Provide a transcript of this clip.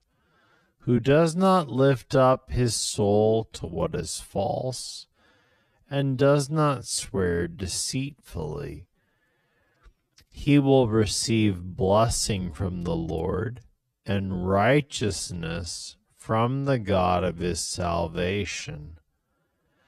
who does not lift up his soul to what is false, and does not swear deceitfully. He will receive blessing from the Lord, and righteousness from the God of his salvation.